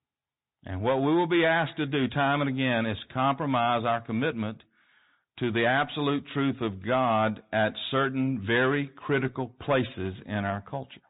And what we will be asked to do time and again is compromise our commitment to the absolute truth of God at certain very critical places in our culture.